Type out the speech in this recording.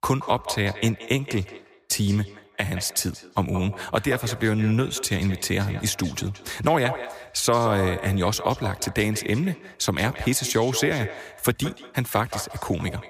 kun optager en enkelt time af hans tid om ugen. Og derfor så blev jeg nødt til at invitere ham i studiet. Nå ja, så øh, er han jo også oplagt til dagens emne, som er pisse sjove serier, fordi han faktisk er komiker.